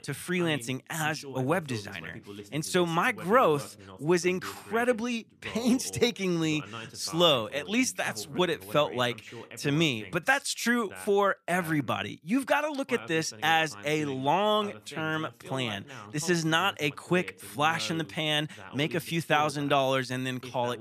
to freelancing as a web designer. And so my growth was incredibly. Painstakingly slow. At least that's what it felt like to me. But that's true for everybody. You've got to look at this as a long term plan. This is not a quick flash in the pan, make a few thousand dollars and then call